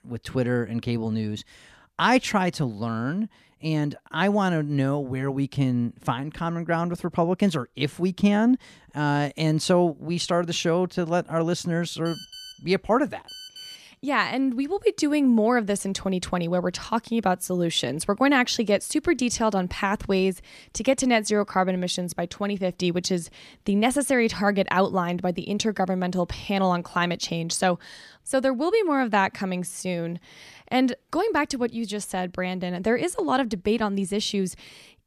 with Twitter and cable news. I try to learn. And I want to know where we can find common ground with Republicans, or if we can. Uh, and so we started the show to let our listeners sort of be a part of that. Yeah, and we will be doing more of this in 2020 where we're talking about solutions. We're going to actually get super detailed on pathways to get to net zero carbon emissions by 2050, which is the necessary target outlined by the Intergovernmental Panel on Climate Change. So, so there will be more of that coming soon. And going back to what you just said, Brandon, there is a lot of debate on these issues